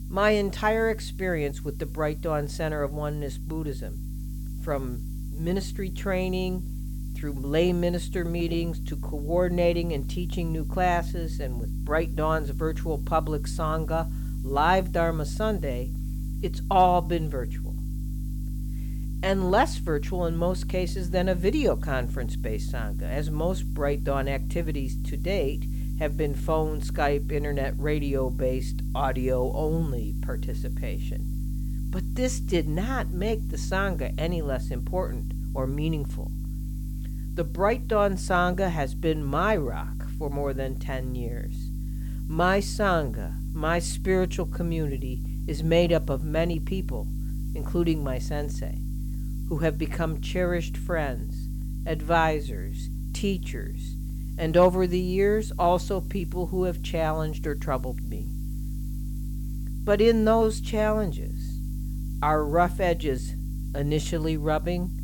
My entire experience with the Bright Dawn Center of Oneness Buddhism, from ministry training, through lay minister meetings, to coordinating and teaching new classes, and with Bright Dawn's virtual public Sangha, Live Dharma Sunday, it's all been virtual. And less virtual in most cases than a video conference based Sangha, as most Bright Dawn activities to date have been phone, Skype, internet, radio based, audio only participation. But this did not make the Sangha any less important or meaningful. The Bright Dawn Sangha has been my rock for more than 10 years. My sangha, my spiritual community, is made up of many people, including my sensei, who have become cherished friends, advisors, teachers, and over the years also people who have challenged or troubled me. But in those challenges, our rough edges initially rubbing